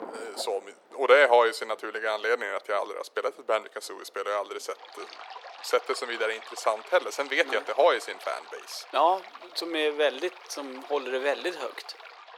Så, och det har ju sin naturliga anledning att jag aldrig har spelat ett Banjo kazooie spel och jag har aldrig sett det. Sett som vidare är intressant heller. Sen vet Nej. jag att det har ju sin fanbase. Ja, som, är väldigt, som håller det väldigt högt.